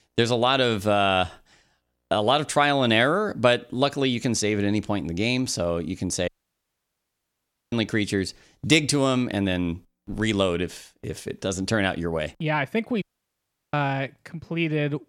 there's a lot of uh a lot of trial and error but luckily you can save at any point in the game so you can say friendly creatures dig to them and then reload if if it doesn't turn out your way Yeah I think we uh completed